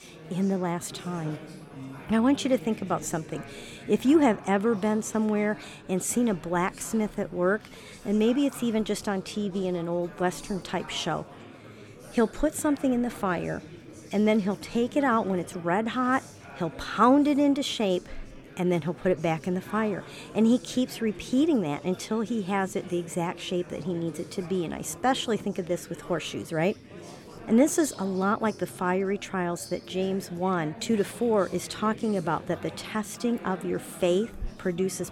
in the last time. Now, I want you to think about something. If you have ever been somewhere and seen a blacksmith at work, and maybe it's even just on TV in an old Western type show, he'll put something in the fire and then he'll take it out when it's red hot, he'll pound it into shape, and then he'll put it back in the fire. And he keeps repeating that until he has it the exact shape that he needs it to be. And I especially think of this with horseshoes, right? And this is a lot like the fiery trials that James 1 2 to 4 is talking about that the testing of your faith produces